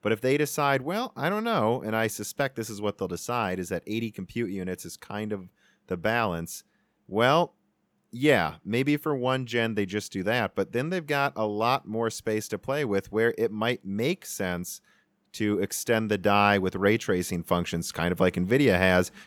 But if they decide, well, I don't know, and I suspect this is what they'll decide is that 80 compute units is kind of the balance. Well, yeah, maybe for one gen they just do that. But then they've got a lot more space to play with where it might make sense to extend the die with ray tracing functions, kind of like NVIDIA has,